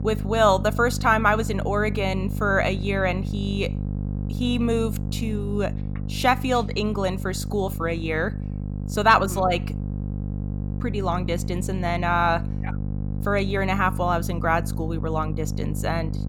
with Will. The first time I was in Oregon for a year and he he moved to Sheffield, England for school for a year. So that was mm-hmm. like pretty long distance and then uh yeah. For a year and a half, while I was in grad school, we were long distance, and